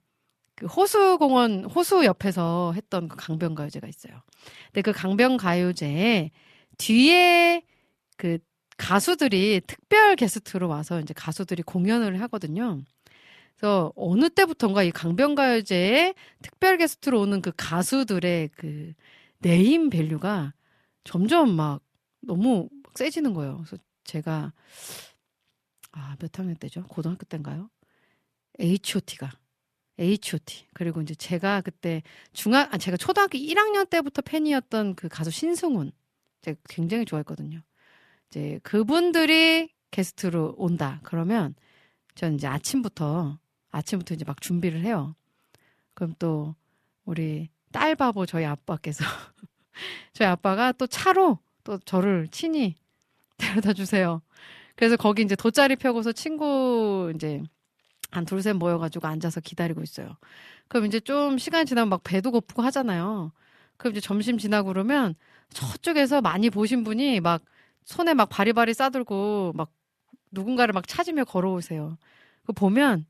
그 호수공원 호수 옆에서 했던 그 강변가요제가 있어요. 근데 그 강변가요제 뒤에 그 가수들이 특별 게스트로 와서 이제 가수들이 공연을 하거든요. 그래서 어느 때부터인가 이 강변가요제에 특별 게스트로 오는 그 가수들의 그 네임밸류가 점점 막 너무 세지는 거예요. 그래서 제가 아몇 학년 때죠? 고등학교 때인가요? HOT가 HOT. 그리고 이제 제가 그때 중학 아 제가 초등학교 1 학년 때부터 팬이었던 그 가수 신승훈 제가 굉장히 좋아했거든요. 그 분들이 게스트로 온다. 그러면 전 이제 아침부터, 아침부터 이제 막 준비를 해요. 그럼 또 우리 딸바보, 저희 아빠께서. 저희 아빠가 또 차로 또 저를 친히 데려다 주세요. 그래서 거기 이제 돗자리 펴고서 친구 이제 한 둘, 셋 모여가지고 앉아서 기다리고 있어요. 그럼 이제 좀 시간 지나면 막 배도 고프고 하잖아요. 그럼 이제 점심 지나고 그러면 저쪽에서 많이 보신 분이 막 손에 막 바리바리 싸들고, 막, 누군가를 막 찾으며 걸어오세요. 그거 보면,